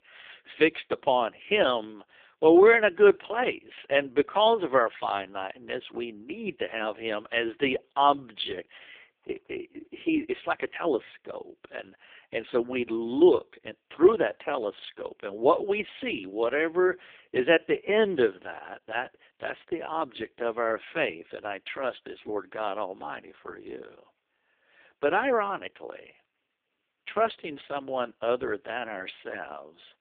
fixed upon him, well, we're in a good place, and because of our finiteness, we need to have him as the object. It's like a telescope. And so we look through that telescope, and what we see, whatever is at the end of that, that's the object of our faith. And I trust this, Lord God Almighty, for you. But ironically, trusting someone other than ourselves